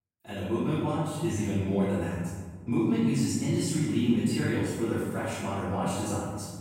And a Movement watch is even more than that. Movement uses industry leading materials for their fresh modern watch designs